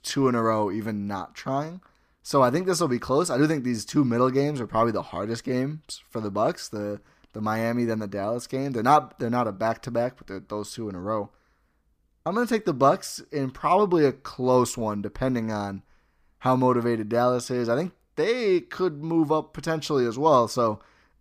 two in a row even not trying. So I think this will be close. I do think these two middle games are probably the hardest games for the Bucks. The. The Miami than the Dallas game. They're not they're not a back to back, but they're those two in a row. I'm gonna take the Bucks in probably a close one, depending on how motivated Dallas is. I think they could move up potentially as well. So